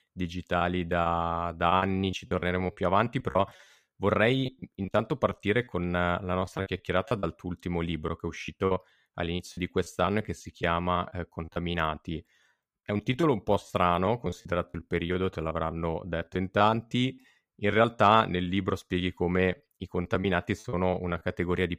digitali da, da anni, ci torneremo più avanti, però vorrei intanto partire con la nostra chiacchierata dal tuo ultimo libro che è uscito all'inizio di quest'anno e che si chiama eh, Contaminati. È un titolo un po' strano, considerato il periodo, te l'avranno detto in tanti. In realtà, nel libro spieghi come i contaminati sono una categoria di